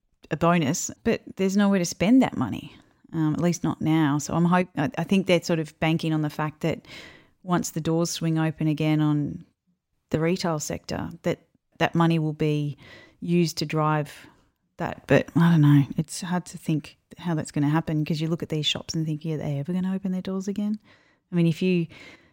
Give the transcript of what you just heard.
A bonus, but there's nowhere to spend that money, um, at least not now. So I'm hope I think they're sort of banking on the fact that once the doors swing open again on the retail sector, that that money will be used to drive that. But I don't know. It's hard to think how that's going to happen because you look at these shops and think are they ever going to open their doors again? I mean, if you